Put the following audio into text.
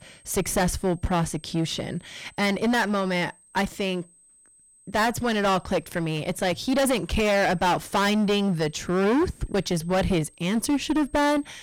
successful prosecution. And in that moment, I think that's when it all clicked for me. It's like he doesn't care about finding the truth, which is what his answer should have been.